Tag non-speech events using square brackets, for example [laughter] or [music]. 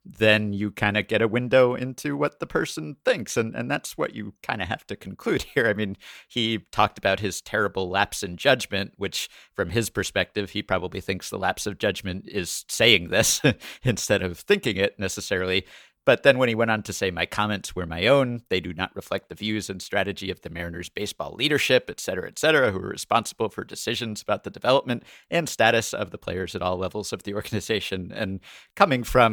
then you kind of get a window into what the person thinks. And, and that's what you kind of have to conclude here. I mean, he talked about his terrible lapse in judgment, which, from his perspective, he probably thinks the lapse of judgment is saying this [laughs] instead of thinking it necessarily. But then when he went on to say, my comments were my own, they do not reflect the views and strategy of the Mariners baseball leadership, et cetera, et cetera, who are responsible for decisions about the development and status of the players at all levels of the organization. And coming from